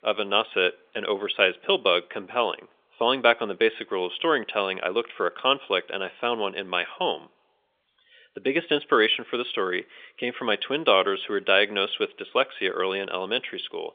of a noset an oversized pill bug compelling falling back on the basic rule of storytelling i looked for a conflict and i found one in my home the biggest inspiration for the story came from my twin daughters who were diagnosed with dyslexia early in elementary school.